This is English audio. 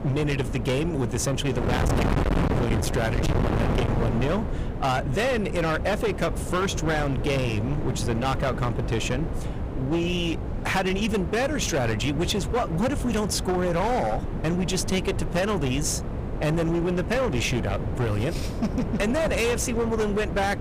minute of the game with essentially the last kick of the game brilliant strategy won that game 1-0 uh, then in our fa cup first round game which is a knockout competition we had an even better strategy which is what? what if we don't score at all and we just take it to penalties and then we win the penalty shootout. Brilliant. and then AFC Wimbledon went back